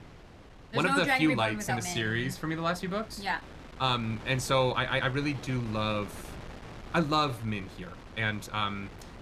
there's one no of the Dragon few Reborn lights in the min. series for me the last few books yeah um and so I, I i really do love i love min here and um